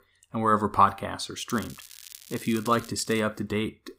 and wherever podcasts are streamed. If you would like to stay up to date